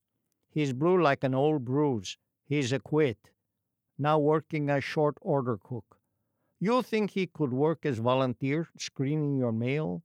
He's blue like an old bruise. He's a quit now working as short order cook you think he could work as volunteer screening your mail